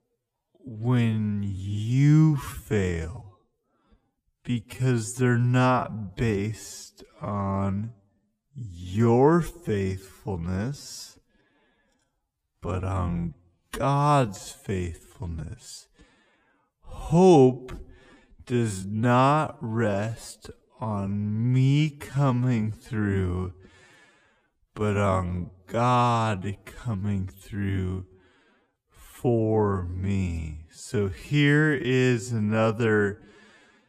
when you fail because they're not based on your faithfulness, but on God's faithfulness. Hope does not rest on me coming through. But on God coming through for me. So here is another